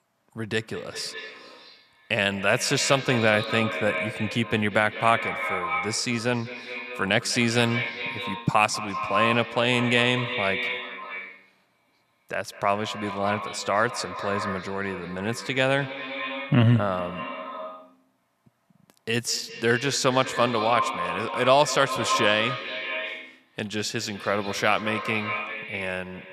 ridiculous. And that's just something that I think that you can keep in your back pocket for this season, for next season, if you possibly play in a playing game. Like that's probably should be the lineup that starts and plays a majority of the minutes together. Mm -hmm. Um, It's they're just so much fun to watch, man. It it all starts with Shea and just his incredible shot making, and